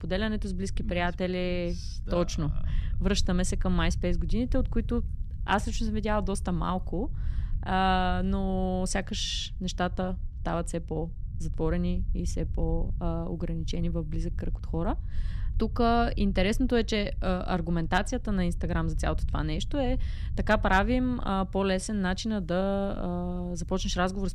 с близки MySpace. приятели. Да. Точно. Връщаме се към MySpace годините, от които аз лично съм видяла доста малко, а, но сякаш нещата стават все по- затворени и все по-ограничени в близък кръг от хора. Тук интересното е, че а, аргументацията на Инстаграм за цялото това нещо е, така правим а, по-лесен начин да а, започнеш разговор